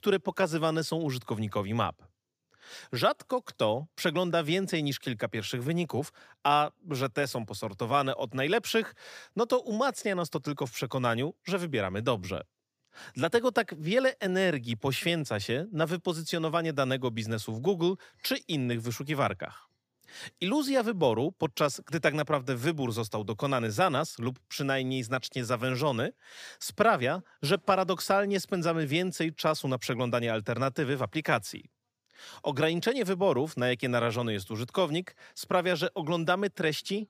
pokazywane są użytkownikowi map. Rzadko kto przegląda więcej niż kilka pierwszych wyników, a że te są posortowane od najlepszych, no to umacnia nas to tylko w przekonaniu, że wybieramy dobrze. Dlatego tak wiele energii poświęca się na wypozycjonowanie danego biznesu w Google czy innych wyszukiwarkach. Iluzja wyboru, podczas gdy tak naprawdę wybór został dokonany za nas lub przynajmniej znacznie zawężony, sprawia, że paradoksalnie spędzamy więcej czasu na przeglądanie alternatywy w aplikacji. Ograniczenie wyborów, na jakie narażony jest użytkownik, sprawia, że oglądamy treści